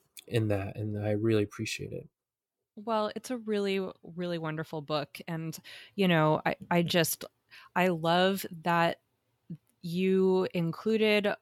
in that, and I really appreciate it. Well, it's a really, really wonderful book. And, you know, I, I just, I love that you included